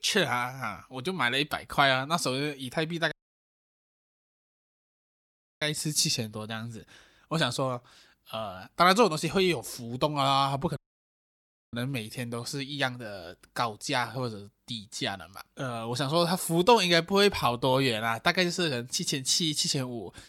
啊,啊，我就买了一百块啊。那时候以太币大概是七千多这样子。我想说，呃，当然这种东西会有浮动啊，它不可能每天都是一样的高价或者低价的嘛。呃，我想说它浮动应该不会跑多远啊，大概就是7七千七、七千五